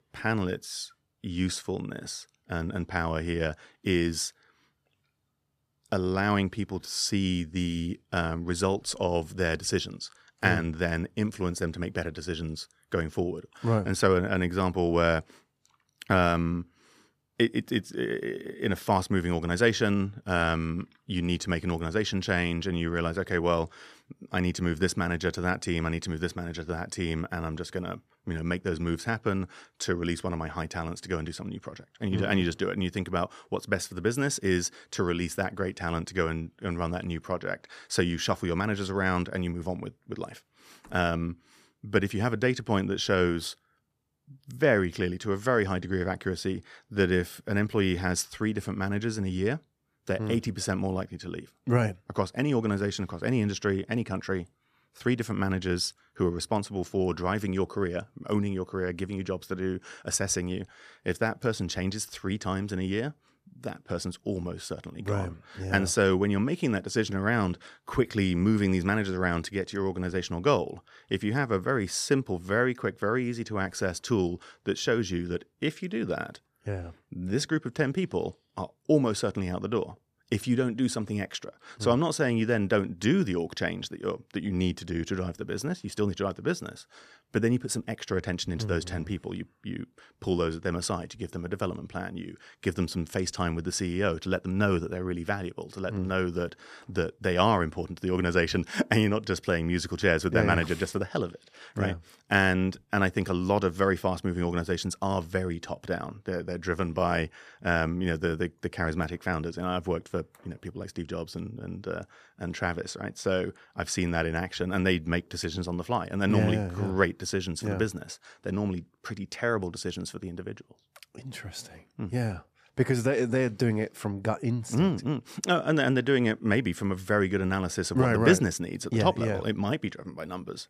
panelists, usefulness and, and power here is allowing people to see the um, results of their decisions and yeah. then influence them to make better decisions going forward right and so an, an example where um it's it, it, in a fast-moving organization. Um, you need to make an organization change, and you realize, okay, well, I need to move this manager to that team. I need to move this manager to that team, and I'm just gonna, you know, make those moves happen to release one of my high talents to go and do some new project. And you mm-hmm. do, and you just do it, and you think about what's best for the business is to release that great talent to go and, and run that new project. So you shuffle your managers around and you move on with with life. Um, but if you have a data point that shows. Very clearly, to a very high degree of accuracy, that if an employee has three different managers in a year, they're mm. 80% more likely to leave. Right. Across any organization, across any industry, any country, three different managers who are responsible for driving your career, owning your career, giving you jobs to do, assessing you. If that person changes three times in a year, that person's almost certainly gone. Right. Yeah. And so, when you're making that decision around quickly moving these managers around to get to your organizational goal, if you have a very simple, very quick, very easy to access tool that shows you that if you do that, yeah. this group of 10 people are almost certainly out the door. If you don't do something extra, so mm. I'm not saying you then don't do the org change that you that you need to do to drive the business. You still need to drive the business, but then you put some extra attention into mm-hmm. those ten people. You you pull those them aside. to give them a development plan. You give them some face time with the CEO to let them know that they're really valuable. To let mm. them know that, that they are important to the organization, and you're not just playing musical chairs with yeah. their manager just for the hell of it, right? Yeah. And and I think a lot of very fast moving organizations are very top down. They're, they're driven by um, you know the, the the charismatic founders, and I've worked for. You know people like Steve Jobs and and uh, and Travis, right? So I've seen that in action, and they make decisions on the fly, and they're normally yeah, yeah, great yeah. decisions for yeah. the business. They're normally pretty terrible decisions for the individual. Interesting, mm. yeah because they are doing it from gut instinct. Mm, mm. Oh, and they're doing it maybe from a very good analysis of right, what the right. business needs at the yeah, top level. Yeah. It might be driven by numbers